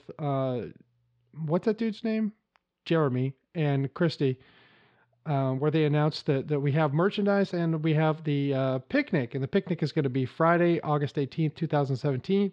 uh, what's that dude's name, Jeremy and Christy, uh, where they announced that that we have merchandise and we have the uh, picnic, and the picnic is going to be Friday, August eighteenth, two